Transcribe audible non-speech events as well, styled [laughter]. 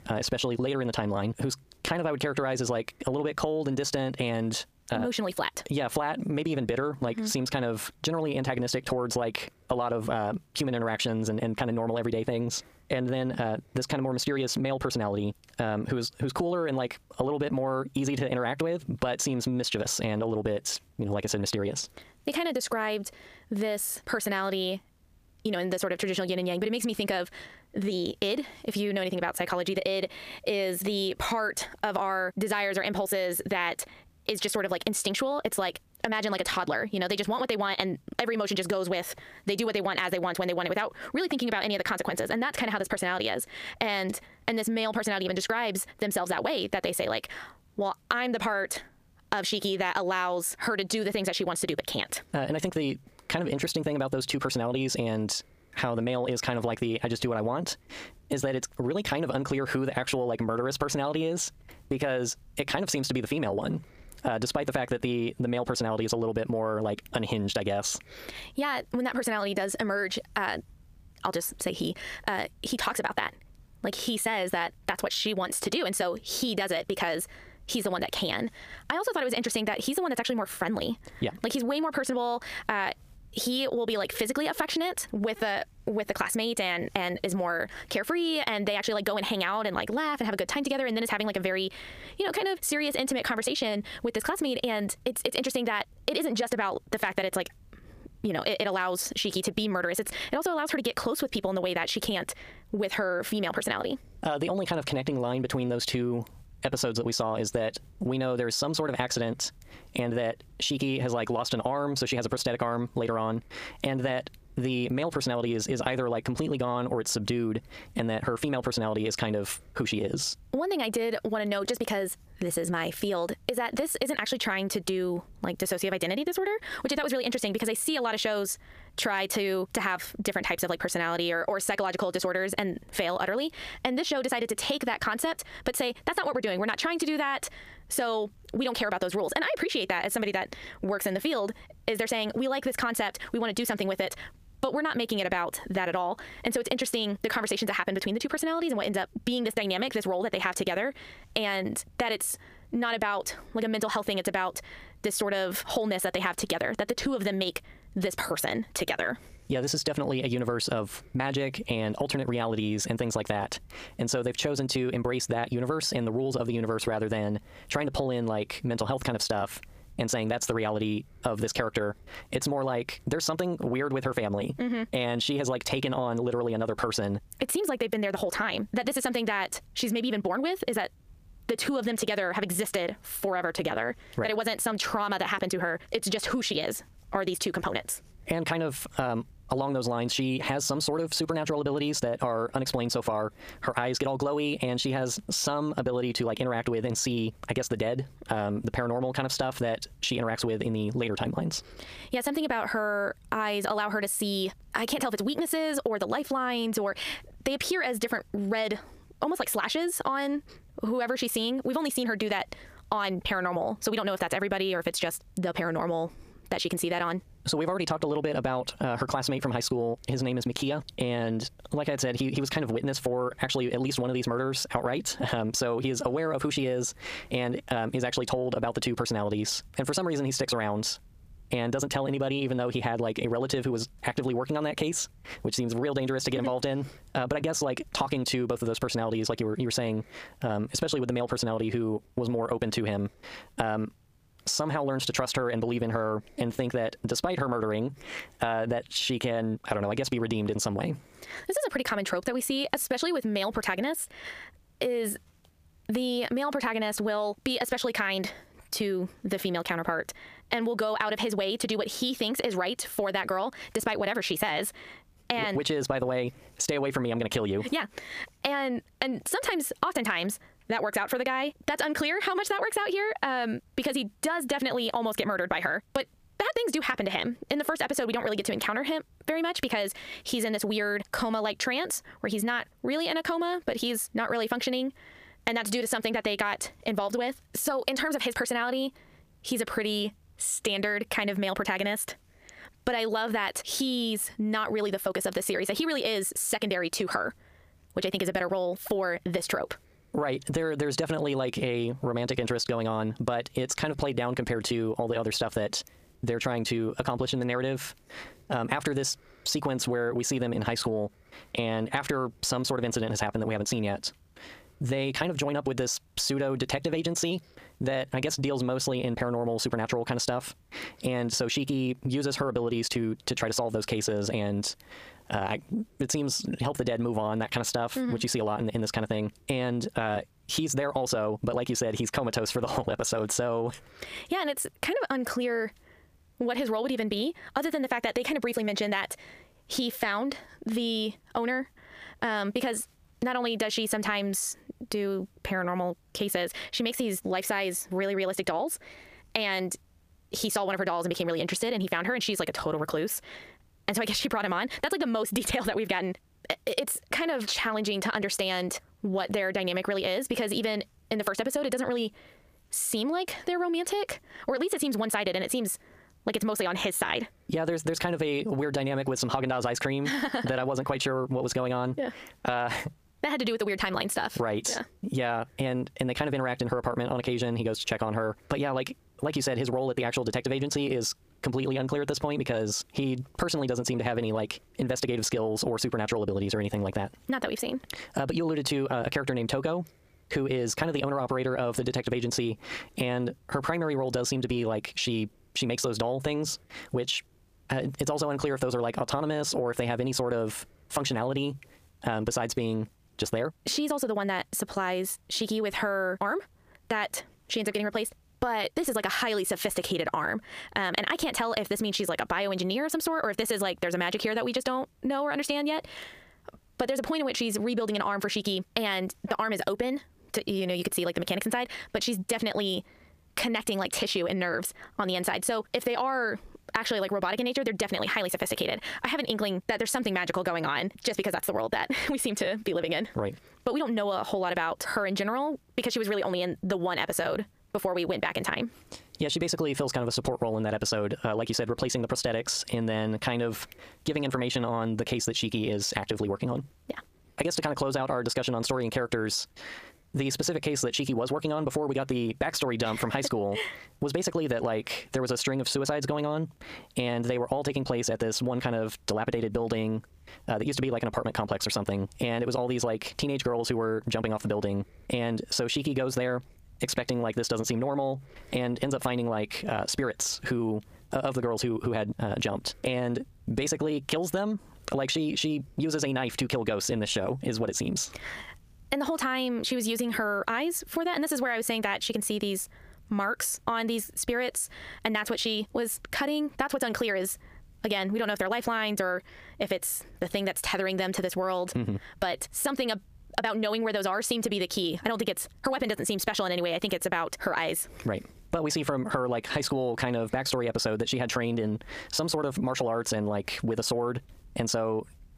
uh, especially later in the timeline who's Kind of, I would characterize as like a little bit cold and distant, and uh, emotionally flat. Yeah, flat. Maybe even bitter. Like mm-hmm. seems kind of generally antagonistic towards like a lot of uh, human interactions and, and kind of normal everyday things. And then uh, this kind of more mysterious male personality um, who's who's cooler and like a little bit more easy to interact with but seems mischievous and a little bit you know like i said mysterious they kind of described this personality you know in the sort of traditional yin and yang but it makes me think of the id if you know anything about psychology the id is the part of our desires or impulses that is just sort of like instinctual. It's like imagine like a toddler, you know, they just want what they want and every emotion just goes with. They do what they want as they want when they want it without really thinking about any of the consequences. And that's kind of how this personality is. And and this male personality even describes themselves that way that they say like, "Well, I'm the part of Shiki that allows her to do the things that she wants to do but can't. Uh, and I think the kind of interesting thing about those two personalities and how the male is kind of like the I just do what I want is that it's really kind of unclear who the actual like murderous personality is because it kind of seems to be the female one. Uh, despite the fact that the the male personality is a little bit more like unhinged, I guess. Yeah, when that personality does emerge, uh, I'll just say he uh, he talks about that, like he says that that's what she wants to do, and so he does it because he's the one that can. I also thought it was interesting that he's the one that's actually more friendly yeah like he's way more personable uh he will be like physically affectionate with the with the classmate and and is more carefree and they actually like go and hang out and like laugh and have a good time together and then is having like a very you know kind of serious intimate conversation with this classmate and it's it's interesting that it isn't just about the fact that it's like you know, it, it allows Shiki to be murderous. It's It also allows her to get close with people in the way that she can't with her female personality. Uh, the only kind of connecting line between those two episodes that we saw is that we know there is some sort of accident and that Shiki has like lost an arm, so she has a prosthetic arm later on, and that. The male personality is, is either like completely gone or it's subdued, and that her female personality is kind of who she is. One thing I did want to note, just because this is my field, is that this isn't actually trying to do like dissociative identity disorder, which I thought was really interesting because I see a lot of shows try to to have different types of like personality or or psychological disorders and fail utterly. And this show decided to take that concept but say that's not what we're doing. We're not trying to do that. So we don't care about those rules. And I appreciate that as somebody that works in the field is they're saying we like this concept. We want to do something with it, but we're not making it about that at all. And so it's interesting the conversations that happen between the two personalities and what ends up being this dynamic, this role that they have together. And that it's not about like a mental health thing, it's about this sort of wholeness that they have together, that the two of them make this person together. Yeah, this is definitely a universe of magic and alternate realities and things like that. And so they've chosen to embrace that universe and the rules of the universe rather than trying to pull in like mental health kind of stuff and saying that's the reality of this character. It's more like there's something weird with her family. Mm-hmm. And she has like taken on literally another person. It seems like they've been there the whole time. That this is something that she's maybe even born with. Is that the two of them together have existed forever together right. that it wasn't some trauma that happened to her it's just who she is are these two components and kind of um, along those lines she has some sort of supernatural abilities that are unexplained so far her eyes get all glowy and she has some ability to like interact with and see i guess the dead um, the paranormal kind of stuff that she interacts with in the later timelines yeah something about her eyes allow her to see i can't tell if it's weaknesses or the lifelines or they appear as different red almost like slashes on whoever she's seeing we've only seen her do that on paranormal so we don't know if that's everybody or if it's just the paranormal that she can see that on. So we've already talked a little bit about uh, her classmate from high school. His name is Makia, and like I had said, he he was kind of witness for actually at least one of these murders outright. Um, so he is aware of who she is, and um, is actually told about the two personalities. And for some reason, he sticks around. And doesn't tell anybody, even though he had like a relative who was actively working on that case, which seems real dangerous to get involved [laughs] in. Uh, but I guess like talking to both of those personalities, like you were you were saying, um, especially with the male personality who was more open to him, um, somehow learns to trust her and believe in her and think that despite her murdering. Uh, that she can, I don't know, I guess, be redeemed in some way. This is a pretty common trope that we see, especially with male protagonists, is the male protagonist will be especially kind to the female counterpart and will go out of his way to do what he thinks is right for that girl, despite whatever she says. And, which is by the way stay away from me i'm gonna kill you yeah and and sometimes oftentimes that works out for the guy that's unclear how much that works out here um because he does definitely almost get murdered by her but bad things do happen to him in the first episode we don't really get to encounter him very much because he's in this weird coma like trance where he's not Really in a coma, but he's not really functioning. And that's due to something that they got involved with. So, in terms of his personality, he's a pretty standard kind of male protagonist. But I love that he's not really the focus of this series, that he really is secondary to her, which I think is a better role for this trope. Right. There, there's definitely like a romantic interest going on, but it's kind of played down compared to all the other stuff that they're trying to accomplish in the narrative. Um, after this sequence where we see them in high school, and after some sort of incident has happened that we haven't seen yet, they kind of join up with this pseudo detective agency that I guess deals mostly in paranormal supernatural kind of stuff and so Shiki uses her abilities to to try to solve those cases and uh, I, it seems help the dead move on that kind of stuff mm-hmm. which you see a lot in the, in this kind of thing and uh, he's there also but like you said he's comatose for the whole episode so yeah and it's kind of unclear what his role would even be, other than the fact that they kind of briefly mentioned that he found the owner, um, because not only does she sometimes do paranormal cases, she makes these life-size, really realistic dolls, and... He saw one of her dolls and became really interested, and he found her, and she's like a total recluse. And so I guess she brought him on. That's like the most detail that we've gotten. It's kind of challenging to understand what their dynamic really is because even in the first episode, it doesn't really seem like they're romantic, or at least it seems one sided and it seems like it's mostly on his side. Yeah, there's there's kind of a weird dynamic with some Haagen-Dazs ice cream [laughs] that I wasn't quite sure what was going on. Yeah. Uh, that had to do with the weird timeline stuff. Right. Yeah. Yeah. And and they kind of interact in her apartment on occasion. He goes to check on her. But yeah, like like you said, his role at the actual detective agency is completely unclear at this point because he personally doesn't seem to have any like investigative skills or supernatural abilities or anything like that not that we've seen uh, but you alluded to uh, a character named toko who is kind of the owner operator of the detective agency and her primary role does seem to be like she she makes those doll things which uh, it's also unclear if those are like autonomous or if they have any sort of functionality um, besides being just there, she's also the one that supplies Shiki with her arm that she ends up getting replaced. But this is like a highly sophisticated arm. Um, and I can't tell if this means she's like a bioengineer of some sort or if this is like there's a magic here that we just don't know or understand yet. But there's a point in which she's rebuilding an arm for Shiki and. The arm is open to, you know, you could see like the mechanics inside, but she's definitely connecting like tissue and nerves on the inside. So if they are actually like robotic in nature, they're definitely highly sophisticated. I have an inkling that there's something magical going on just because that's the world that [laughs] we seem to be living in. Right. But we don't know a whole lot about her in general. Because she was really only in the one episode before we went back in time. Yeah, she basically fills kind of a support role in that episode, uh, like you said, replacing the prosthetics and then kind of giving information on the case that Shiki is actively working on. Yeah. I guess to kind of close out our discussion on story and characters. The specific case that Shiki was working on before we got the backstory dump from high school [laughs] was basically that, like, there was a string of suicides going on, and they were all taking place at this one kind of dilapidated building uh, that used to be like an apartment complex or something. And it was all these, like, teenage girls who were jumping off the building. And so Shiki goes there. Expecting like this doesn't seem normal, and ends up finding like uh, spirits who uh, of the girls who who had uh, jumped and basically kills them. Like she she uses a knife to kill ghosts in this show is what it seems. And the whole time she was using her eyes for that. And this is where I was saying that she can see these marks on these spirits and that's what she was cutting That's what's unclear is again we don't know if they're lifelines or if it's the thing that's tethering them to this world mm-hmm. but something ab- about knowing where those are seem to be the key. I don't think it's her weapon doesn't seem special in any way I think it's about her eyes right. But we see from her like high school kind of backstory episode that she had trained in some sort of martial arts and like with a sword, and so